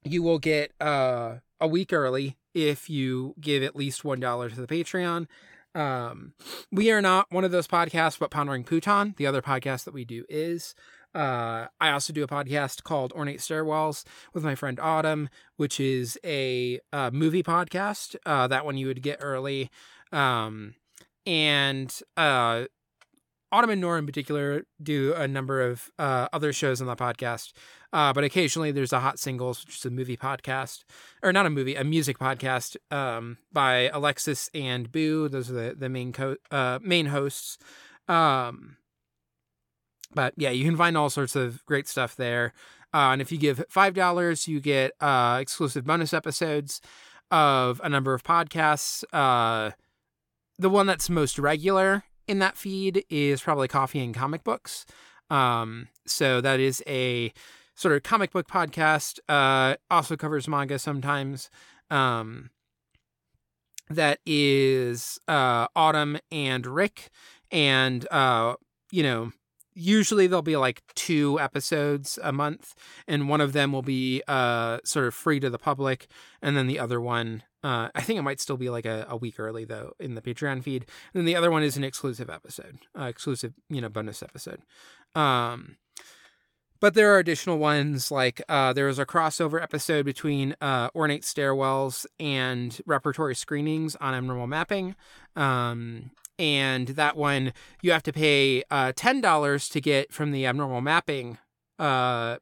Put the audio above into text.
you will get uh a week early if you give at least one dollar to the Patreon. Um we are not one of those podcasts but pondering Puton the other podcast that we do is uh, i also do a podcast called ornate stairwells with my friend autumn which is a, a movie podcast uh, that one you would get early um, and uh, autumn and nora in particular do a number of uh, other shows on the podcast uh, but occasionally there's a hot singles which is a movie podcast or not a movie a music podcast um, by alexis and boo those are the, the main co uh, main hosts Um... But yeah, you can find all sorts of great stuff there. Uh, and if you give $5, you get uh, exclusive bonus episodes of a number of podcasts. Uh, the one that's most regular in that feed is probably Coffee and Comic Books. Um, so that is a sort of comic book podcast, uh, also covers manga sometimes. Um, that is uh, Autumn and Rick. And, uh, you know, usually there'll be like two episodes a month and one of them will be uh, sort of free to the public and then the other one uh, i think it might still be like a, a week early though in the patreon feed and then the other one is an exclusive episode uh, exclusive you know bonus episode um, but there are additional ones like uh, there was a crossover episode between uh, ornate stairwells and repertory screenings on abnormal mapping um, and that one, you have to pay uh, ten dollars to get from the Abnormal Mapping uh,